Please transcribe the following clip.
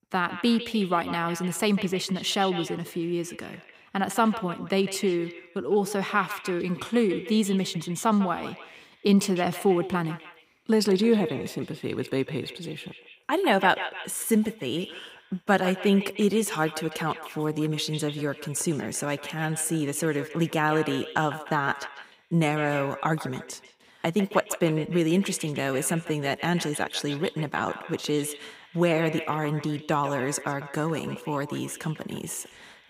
that bp right now is in the same position that shell was in a few years ago. and at some point, they too will also have to include these emissions in some way into their forward planning. leslie, do you have any sympathy with bp's position? i don't know about sympathy, but i think it is hard to account for the emissions of your consumers. so i can see the sort of legality of that narrow argument. I think what's been really interesting though is something that Angeli's actually written about which is where the R&D dollars are going for these companies.